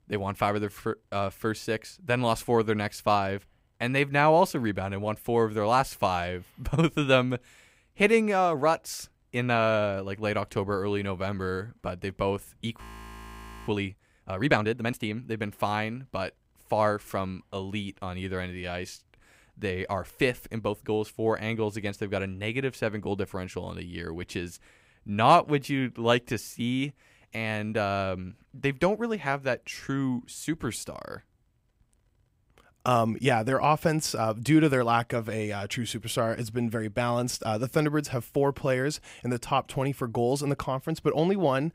they won five of their fir- uh, first six then lost four of their next five and they've now also rebounded and won four of their last five both of them hitting uh, ruts in uh, like late october early november but they've both equally uh, rebounded the men's team they've been fine but far from elite on either end of the ice they are fifth in both goals four angles against they've got a negative seven goal differential on the year which is not what you'd like to see and um, they don't really have that true superstar um, yeah, their offense, uh, due to their lack of a uh, true superstar, has been very balanced. Uh, the Thunderbirds have four players in the top 20 for goals in the conference, but only one,